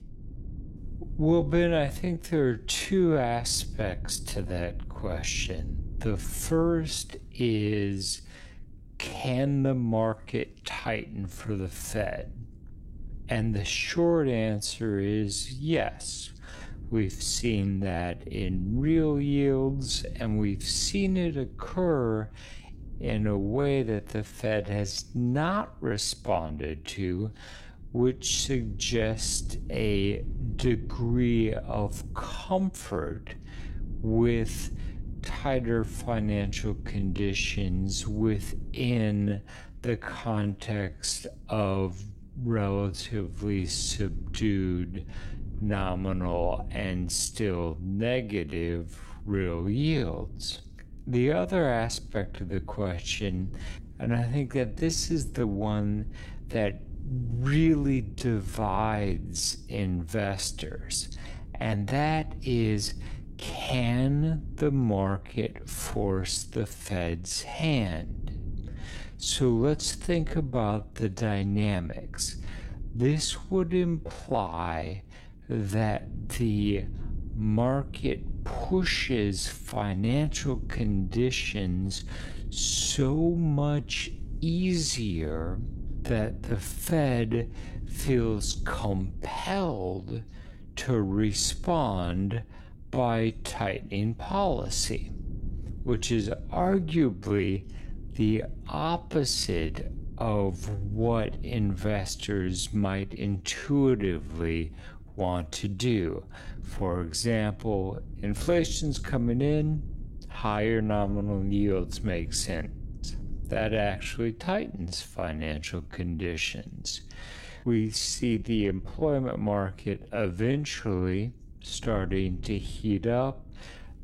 Well, Ben, I think there are two aspects to that question. The first is can the market tighten for the Fed? And the short answer is yes. We've seen that in real yields and we've seen it occur. In a way that the Fed has not responded to, which suggests a degree of comfort with tighter financial conditions within the context of relatively subdued nominal and still negative real yields. The other aspect of the question, and I think that this is the one that really divides investors, and that is can the market force the Fed's hand? So let's think about the dynamics. This would imply that the market pushes financial conditions so much easier that the Fed feels compelled to respond by tightening policy, which is arguably the opposite of what investors might intuitively want to do. For example, inflation's coming in Higher nominal yields make sense. That actually tightens financial conditions. We see the employment market eventually starting to heat up.